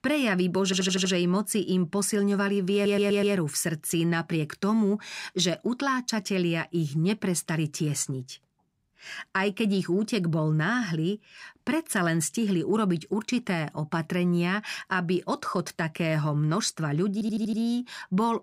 Prejavy Božej moci im posilňovali vieru v srdci napriek tomu, že utláčatelia ich neprestali tiesniť. Aj keď ich útek bol náhly, predsa len stihli urobiť určité opatrenia, aby odchod takého množstva ľudí bol